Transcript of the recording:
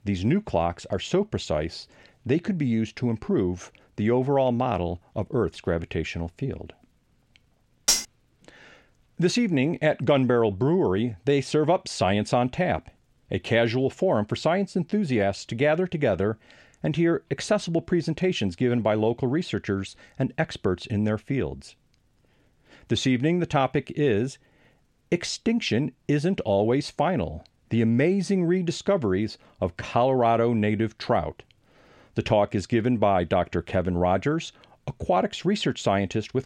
These new clocks are so precise, they could be used to improve the overall model of Earth's gravitational field. This evening at Gunbarrel Brewery, they serve up Science on Tap, a casual forum for science enthusiasts to gather together and hear accessible presentations given by local researchers and experts in their fields. This evening, the topic is Extinction Isn't Always Final The Amazing Rediscoveries of Colorado Native Trout. The talk is given by Dr. Kevin Rogers, aquatics research scientist